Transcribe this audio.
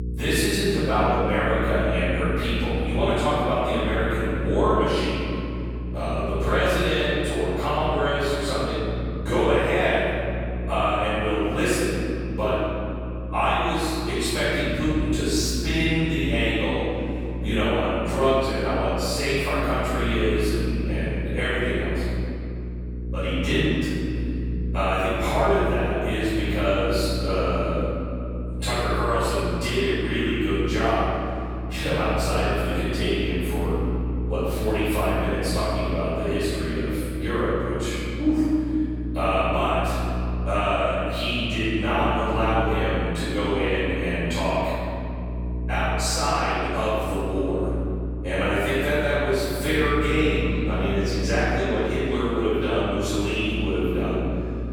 "This isn't about America and her people. You want to talk about the American war machine, uh, the president or Congress or something. Go ahead uh, and we'll listen. But I was expecting Putin to spin the angle, you know, on drugs and how unsafe our country is and, and everything else. But he didn't. Uh, I think part of that is because uh, Tucker Carlson did a really good job, you know, outside of the containing him for what, 45 minutes talking about the history of Europe, which, whew. Um, but uh, he did not allow him to go in and talk outside of the war. And I think that that was fair game. I mean, it's exactly what Hitler would have done, Mussolini would have done,